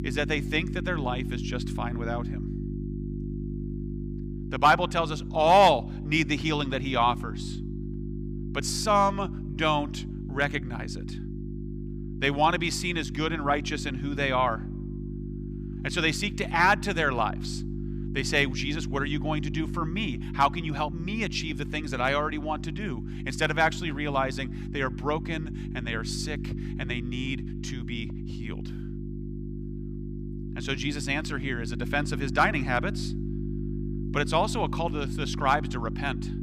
is that they think that their life is just fine without him. The Bible tells us all need the healing that he offers, but some don't recognize it. They want to be seen as good and righteous in who they are, and so they seek to add to their lives. They say, Jesus, what are you going to do for me? How can you help me achieve the things that I already want to do? Instead of actually realizing they are broken and they are sick and they need to be healed. And so, Jesus' answer here is a defense of his dining habits, but it's also a call to the scribes to repent.